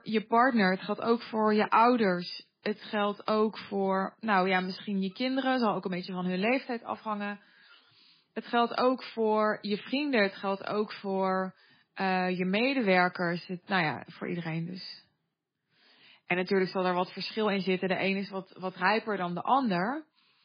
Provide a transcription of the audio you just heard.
je partner, het geldt ook voor je ouders. Het geldt ook voor, nou ja, misschien je kinderen zal ook een beetje van hun leeftijd afhangen. Het geldt ook voor je vrienden, het geldt ook voor uh, je medewerkers, het, nou ja, voor iedereen dus. En natuurlijk zal er wat verschil in zitten. De een is wat wat rijper dan de ander,